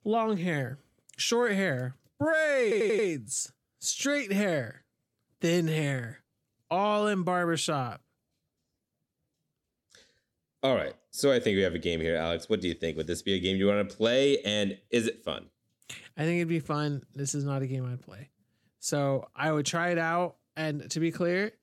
long hair, short hair. Braids, straight hair, thin hair, all in barbershop. All right. So I think we have a game here, Alex. What do you think? Would this be a game you want to play? And is it fun? I think it'd be fun. This is not a game I'd play. So I would try it out. And to be clear,